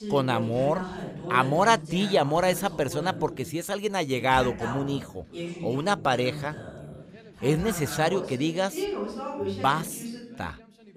con amor. Amor a ti y amor a esa persona, porque si es alguien allegado, como un hijo o una pareja, es necesario que digas basta.